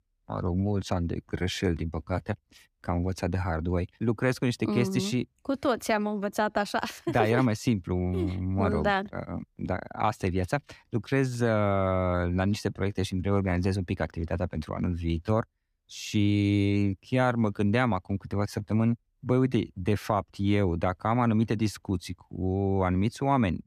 rog, mulți ani de greșeli din păcate, că am învățat de hard way, lucrez cu niște mm-hmm. chestii și cu toți am învățat așa da, era mai simplu, mă rog dar asta e viața lucrez la niște proiecte și îmi reorganizez un pic activitatea pentru anul viitor și chiar mă gândeam acum câteva săptămâni Băi, uite, de fapt, eu dacă am anumite discuții cu anumiți oameni